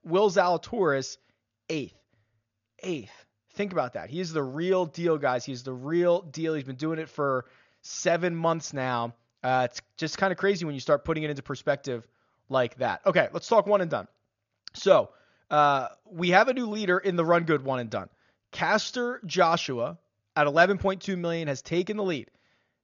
Will Zalatoris, eighth. Eighth. Think about that. He is the real deal, guys. He's the real deal. He's been doing it for seven months now. Uh, it's just kind of crazy when you start putting it into perspective. Like that. Okay, let's talk one and done. So, uh, we have a new leader in the run good one and done. Caster Joshua at 11.2 million has taken the lead.